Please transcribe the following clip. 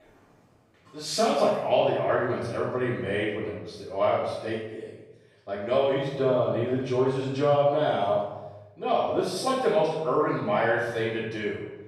This sounds like all the arguments everybody made when it was the Ohio State gig. Like no, he's done. He enjoys his job now. No, this is like the most Urban Meyer thing to do.